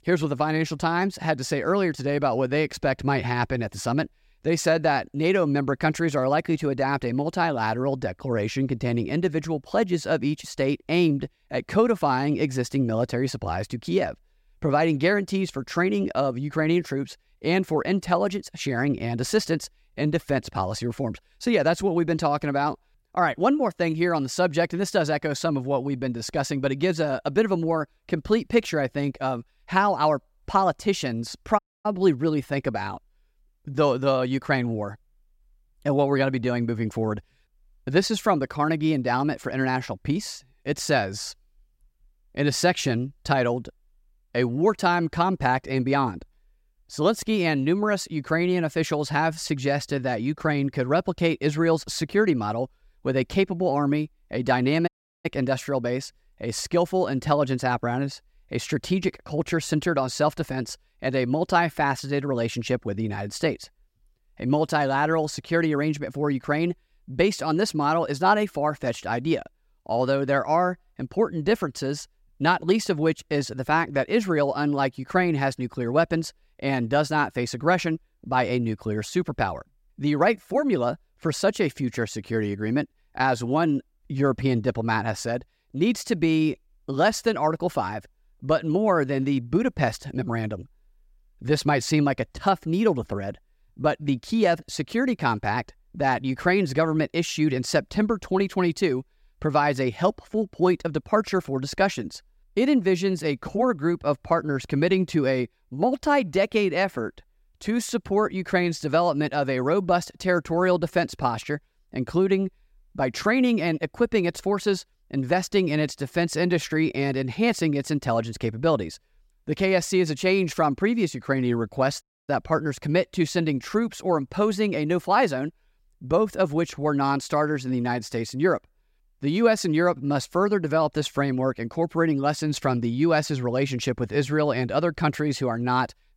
Here's what the Financial Times had to say earlier today about what they expect might happen at the summit. They said that NATO member countries are likely to adapt a multilateral declaration containing individual pledges of each state aimed at codifying existing military supplies to Kiev, providing guarantees for training of Ukrainian troops and for intelligence sharing and assistance in defense policy reforms. So yeah, that's what we've been talking about. All right, one more thing here on the subject, and this does echo some of what we've been discussing, but it gives a, a bit of a more complete picture, I think, of how our politicians probably really think about. The, the Ukraine war and what we're going to be doing moving forward. This is from the Carnegie Endowment for International Peace. It says, in a section titled, A Wartime Compact and Beyond, Zelensky and numerous Ukrainian officials have suggested that Ukraine could replicate Israel's security model with a capable army, a dynamic industrial base, a skillful intelligence apparatus, a strategic culture centered on self defense, and a multifaceted relationship with the United States. A multilateral security arrangement for Ukraine based on this model is not a far fetched idea, although there are important differences, not least of which is the fact that Israel, unlike Ukraine, has nuclear weapons and does not face aggression by a nuclear superpower. The right formula for such a future security agreement, as one European diplomat has said, needs to be less than Article 5, but more than the Budapest Memorandum. This might seem like a tough needle to thread. But the Kiev Security Compact that Ukraine's government issued in September 2022 provides a helpful point of departure for discussions. It envisions a core group of partners committing to a multi decade effort to support Ukraine's development of a robust territorial defense posture, including by training and equipping its forces, investing in its defense industry, and enhancing its intelligence capabilities. The KSC is a change from previous Ukrainian requests that partners commit to sending troops or imposing a no fly zone, both of which were non starters in the United States and Europe. The U.S. and Europe must further develop this framework, incorporating lessons from the U.S.'s relationship with Israel and other countries who are not